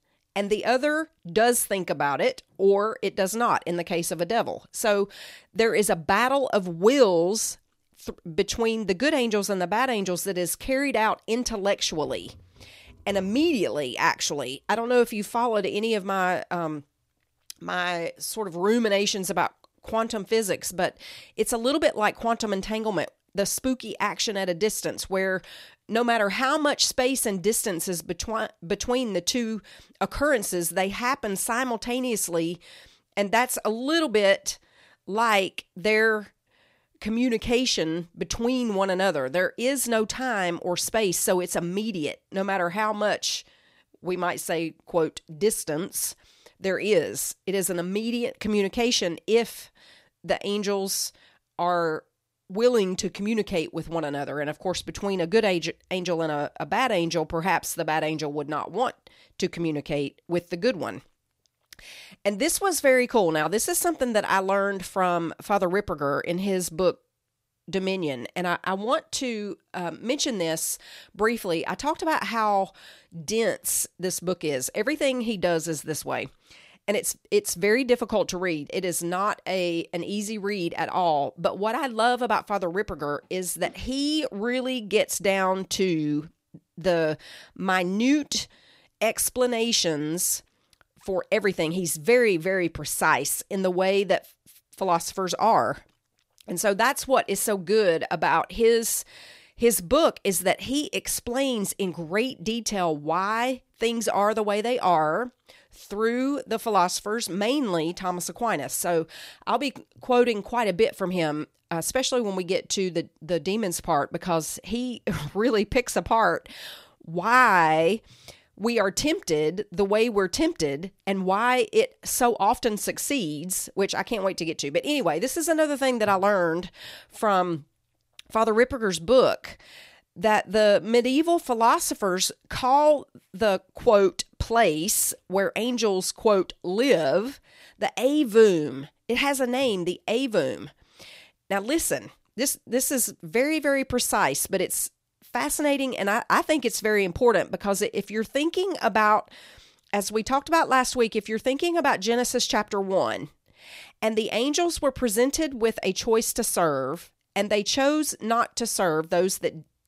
and the other does think about it, or it does not in the case of a devil. So, there is a battle of wills between the good angels and the bad angels that is carried out intellectually and immediately actually i don't know if you followed any of my um, my sort of ruminations about quantum physics but it's a little bit like quantum entanglement the spooky action at a distance where no matter how much space and distance is between between the two occurrences they happen simultaneously and that's a little bit like their Communication between one another. There is no time or space, so it's immediate, no matter how much we might say, quote, distance there is. It is an immediate communication if the angels are willing to communicate with one another. And of course, between a good angel and a, a bad angel, perhaps the bad angel would not want to communicate with the good one. And this was very cool. Now, this is something that I learned from Father Ripperger in his book Dominion, and I, I want to uh, mention this briefly. I talked about how dense this book is. Everything he does is this way, and it's it's very difficult to read. It is not a an easy read at all. But what I love about Father Ripperger is that he really gets down to the minute explanations for everything he's very very precise in the way that philosophers are. And so that's what is so good about his his book is that he explains in great detail why things are the way they are through the philosophers mainly Thomas Aquinas. So I'll be quoting quite a bit from him especially when we get to the the demons part because he really picks apart why we are tempted the way we're tempted and why it so often succeeds which i can't wait to get to but anyway this is another thing that i learned from father ripperger's book that the medieval philosophers call the quote place where angels quote live the avum it has a name the avum now listen this this is very very precise but it's fascinating and I, I think it's very important because if you're thinking about as we talked about last week if you're thinking about genesis chapter 1 and the angels were presented with a choice to serve and they chose not to serve those that